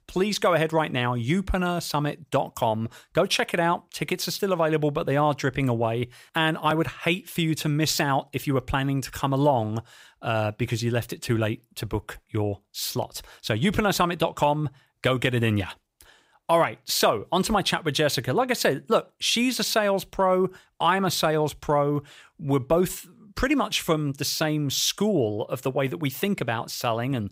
please go ahead right now, upanersummit.com. Go check it out. Tickets are still available, but they are dripping away. And I would hate for you to miss out if you were planning to come along uh, because you left it too late to book your slot. So, upanersummit.com, go get it in ya. All right, so onto my chat with Jessica. Like I said, look, she's a sales pro. I'm a sales pro. We're both pretty much from the same school of the way that we think about selling and